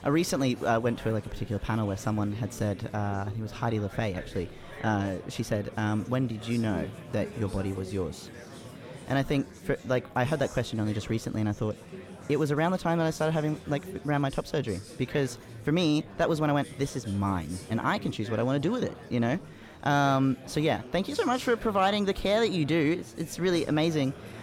I recently uh, went to a, like a particular panel where someone had said, uh, I think it was Heidi LeFay actually. Uh, she said, um, "When did you know that your body was yours?" And I think for, like I had that question only just recently, and I thought. It was around the time that I started having, like, around my top surgery. Because for me, that was when I went, This is mine, and I can choose what I want to do with it, you know? Um, so, yeah, thank you so much for providing the care that you do. It's, it's really amazing.